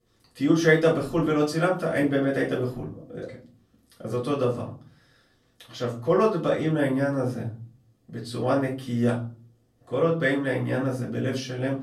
טיול שהיית בחו"ל ולא צילמת, האם באמת היית בחו"ל? כן. Okay. אז אותו דבר. עכשיו, כל עוד באים לעניין הזה בצורה נקייה, כל עוד באים לעניין הזה בלב שלם,